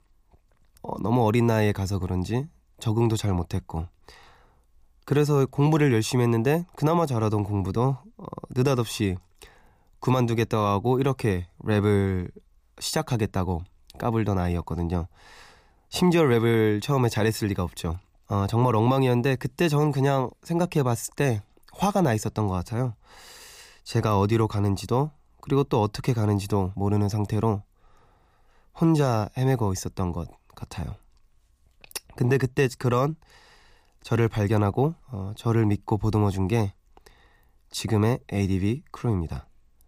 어, 너무 어린 나이에 가서 그런지 적응도 잘 못했고. 그래서 공부를 열심히 했는데 그나마 잘하던 공부도 어, 느닷없이 그만두겠다고 하고 이렇게 랩을 시작하겠다고 까불던 아이였거든요. 심지어 랩을 처음에 잘했을 리가 없죠. 어, 정말 엉망이었는데 그때 저는 그냥 생각해 봤을 때 화가 나 있었던 것 같아요. 제가 어디로 가는지도 그리고 또 어떻게 가는지도 모르는 상태로 혼자 헤매고 있었던 것 같아요. 근데 그때 그런 저를 발견하고, 어, 저를 믿고 보듬어 준게 지금의 ADV 크루입니다.